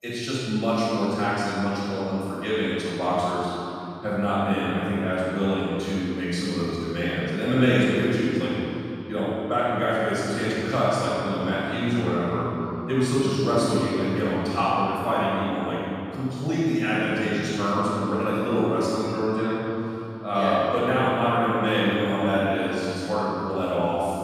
it's just much more taxing, much more unforgiving. And so boxers have not been, I think, as willing to make some of those demands. And MMA is weird too, because, like, you know, back when guys made substantial cuts, like, you know, Matt Hughes or whatever. They would still just wrestle you and get on top where they're fighting you on like completely advantageous terms and re- like little wrestling terms, you know. Uh, yeah. But now in modern MMA, we know how bad it is. It's harder to pull that off,